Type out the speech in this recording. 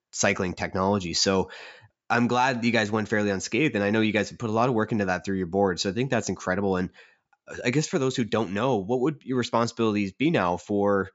cycling technology so i'm glad you guys went fairly unscathed and i know you guys have put a lot of work into that through your board so i think that's incredible and i guess for those who don't know what would your responsibilities be now for